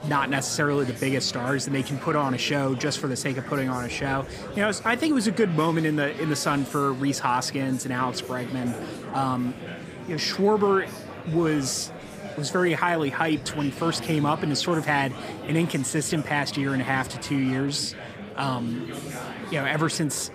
not necessarily the biggest stars, and they can put on a show just for the sake of putting on a show. You know, was, I think it was a good moment in the in the sun for Reese Hoskins and Alex Bregman. Um, you know, Schwarber was was very highly hyped when he first came up, and has sort of had an inconsistent past year and a half to two years. Um, you know, ever since